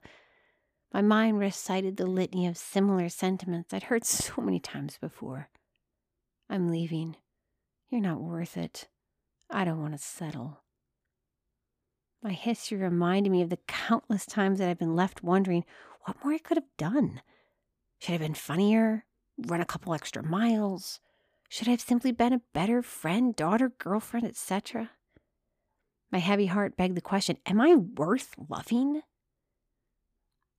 my mind recited the litany of similar sentiments i'd heard so many times before i'm leaving you're not worth it i don't want to settle. my history reminded me of the countless times that i've been left wondering what more i could have done should i have been funnier run a couple extra miles should i have simply been a better friend daughter girlfriend etc my heavy heart begged the question am i worth loving.